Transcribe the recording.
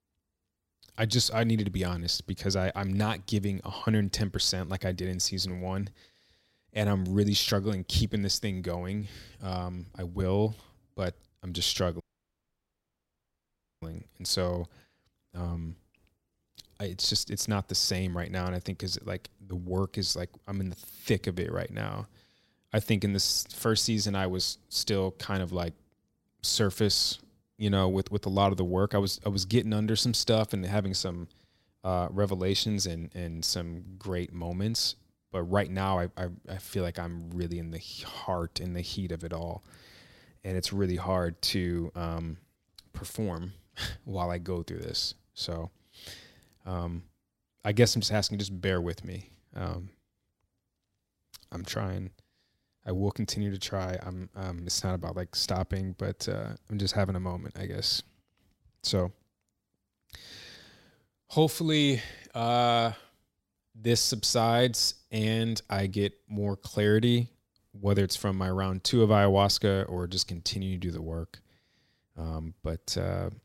i just i needed to be honest because i i'm not giving 110% like i did in season one and i'm really struggling keeping this thing going um i will but I'm just struggling. And so, um, I, it's just, it's not the same right now. And I think cause like the work is like, I'm in the thick of it right now. I think in this first season I was still kind of like surface, you know, with, with a lot of the work I was, I was getting under some stuff and having some, uh, revelations and, and some great moments. But right now I, I, I feel like I'm really in the heart and the heat of it all. And it's really hard to, um, perform while i go through this so um, i guess i'm just asking just bear with me um, i'm trying i will continue to try i'm um, it's not about like stopping but uh, i'm just having a moment i guess so hopefully uh, this subsides and i get more clarity whether it's from my round two of ayahuasca or just continue to do the work um, but, uh,